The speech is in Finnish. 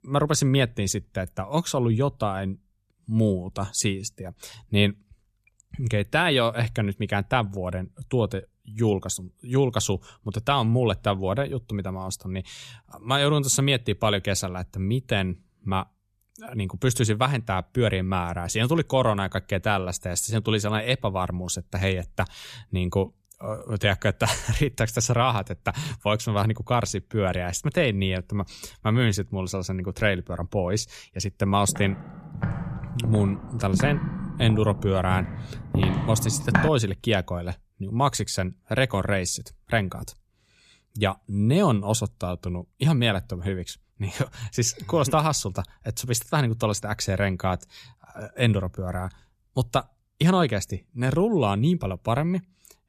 mä rupesin miettimään sitten, että onko ollut jotain muuta siistiä, niin Okay, tämä ei ole ehkä nyt mikään tämän vuoden tuotejulkaisu, mutta tämä on mulle tämän vuoden juttu, mitä mä ostan, niin mä joudun tuossa miettimään paljon kesällä, että miten mä niin pystyisin vähentämään määrää. Siinä tuli korona ja kaikkea tällaista, ja sitten siinä tuli sellainen epävarmuus, että hei, että, niin että riittääkö tässä rahat, että voiko mä vähän niin karsipyöriä, ja sitten mä tein niin, että mä, mä myin sitten mulle sellaisen niin trailipyörän pois, ja sitten mä ostin mun tällaiseen, enduropyörään, niin mä ostin sitten toisille kiekoille niin maksiksen reissit, renkaat. Ja ne on osoittautunut ihan mielettömän hyviksi. Niin, siis kuulostaa hassulta, että sä tähän vähän niin kuin XC-renkaat Mutta ihan oikeasti, ne rullaa niin paljon paremmin,